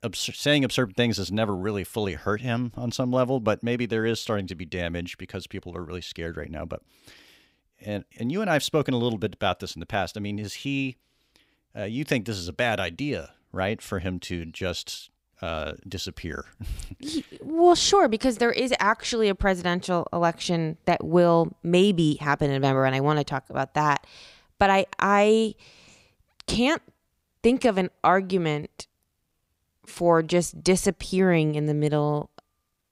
abs- saying absurd things has never really fully hurt him on some level but maybe there is starting to be damage because people are really scared right now but and and you and i have spoken a little bit about this in the past i mean is he uh, you think this is a bad idea right for him to just uh, disappear well sure because there is actually a presidential election that will maybe happen in november and i want to talk about that but i i can't think of an argument for just disappearing in the middle